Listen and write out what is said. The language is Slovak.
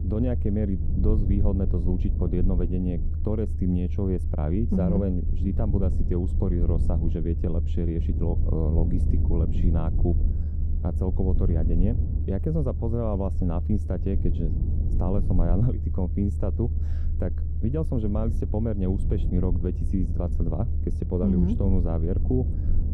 do nejakej miery dosť výhodné to zlučiť pod jedno vedenie, ktoré s tým niečo vie spraviť, zároveň mm-hmm. vždy tam budú asi tie úspory z rozsahu, že viete lepšie riešiť logistiku, lepší nákup a celkovo to riadenie. Ja keď som sa pozeral vlastne na FinState, keďže stále som aj analytikom FinStatu, tak videl som, že mali ste pomerne úspešný rok 2022, keď ste podali mm-hmm. účtovnú závierku,